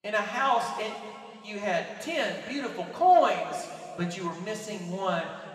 in a house and you had 10 beautiful coins, but you were missing one.